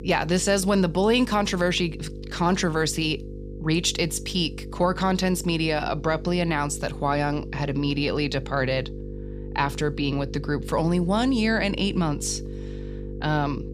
Yeah, this says when the bullying controversy controversy reached its peak, Core Contents Media abruptly announced that Huayang had immediately departed after being with the group for only one year and eight months. Um,